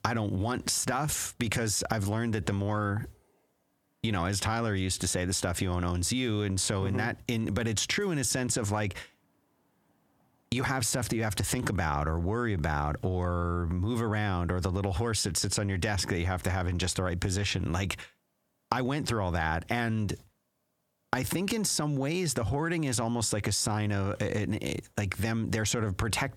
I don't want stuff because I've learned that the more you know as Tyler used to say the stuff you own owns you and so mm-hmm. in that in but it's true in a sense of like you have stuff that you have to think about or worry about or move around or the little horse that sits on your desk that you have to have in just the right position like I went through all that and I think in some ways the hoarding is almost like a sign of like them they're sort of